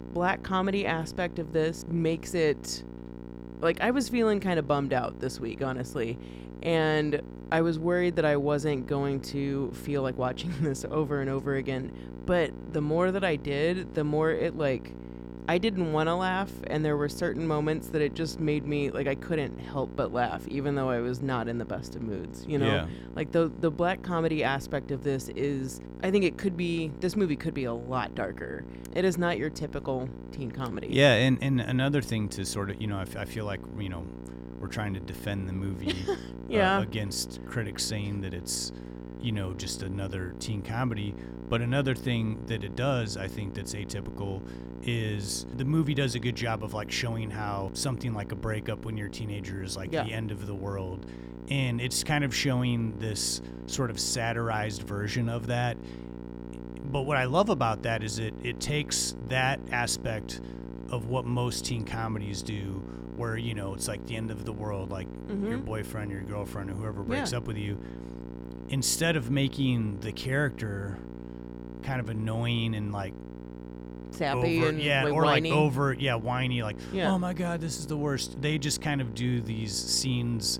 black comedy aspect of this makes it. Like, I was feeling kind of bummed out this week, honestly. And I was worried that I wasn't going to feel like watching this over and over again. But the more that I did, the more it like. I didn't want to laugh, and there were certain moments that it just made me like I couldn't help but laugh, even though I was not in the best of moods. You know, yeah. like the the black comedy aspect of this is, I think it could be this movie could be a lot darker. It is not your typical teen comedy. Yeah. And, and another thing to sort of, you know, I, I feel like, you know, we're trying to defend the movie yeah. uh, against critics saying that it's, you know, just another teen comedy. But another thing that it does, I think, that's atypical. Is the movie does a good job of like showing how something like a breakup when you're a teenager is like yeah. the end of the world, and it's kind of showing this sort of satirized version of that. But what I love about that is it it takes that aspect of what most teen comedies do, where you know it's like the end of the world, like mm-hmm. your boyfriend, your girlfriend, or whoever breaks yeah. up with you. Instead of making the character kind of annoying and like. Sappy, overt, and, yeah, like, or whiny. like over, yeah, whiny, like, yeah. oh my god, this is the worst. They just kind of do these scenes